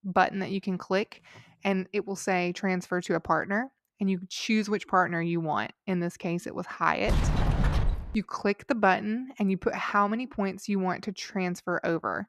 button that you can click and it will say transfer to a partner, and you choose which partner you want. In this case, it was Hyatt. You click the button and you put how many points you want to transfer over.